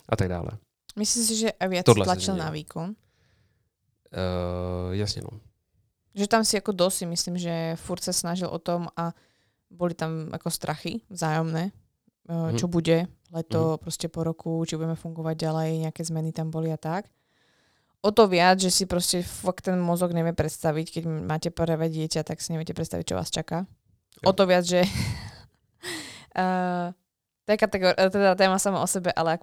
a tak dále. Myslím si, že a věc Todhle tlačil na výkon? Uh, jasně, no. Že tam si jako dosy myslím, že furt se snažil o tom a byly tam jako strachy vzájemné? Mm. čo bude leto, mm. prostě po roku, či budeme fungovat ďalej, nějaké zmeny tam byly a tak. O to víc, že si prostě fakt ten mozog neví představit, když máte pořád a tak si nevíte představit, čo vás čaká. Tak. O to víc, že uh... to teda téma samo o sebe, ale